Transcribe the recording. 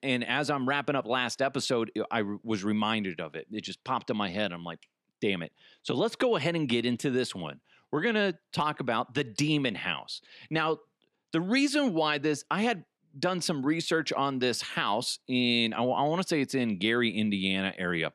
and as I'm wrapping up last episode, I was reminded of it. It just popped in my head. I'm like Damn it. So let's go ahead and get into this one. We're going to talk about the demon house. Now, the reason why this, I had done some research on this house in, I want to say it's in Gary, Indiana area.